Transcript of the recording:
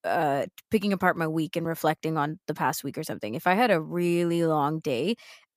uh, picking apart my week and reflecting on the past week or something if i had a really long day